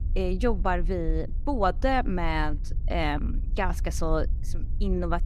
eh, jobbar vi både med eh, ganska så liksom,